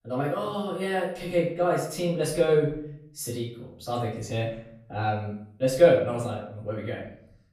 and i'm like oh yeah okay, okay guys team let's go Sadiq or Sadiq is here. Um, let's go. And I was like, well, Where are we going?